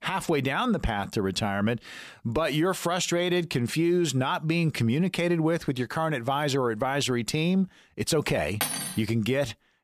halfway down the path to retirement, but you're frustrated, confused, not being communicated with with your current advisor or advisory team. It's okay. You can get